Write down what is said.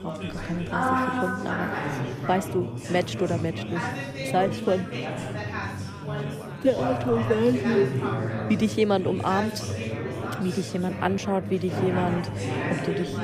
gar keine 30 Sekunden, aber weißt du, matcht oder matcht nicht. Sei es von der Art und Weise, wie dich jemand umarmt, wie dich jemand anschaut, wie dich jemand, ob du dich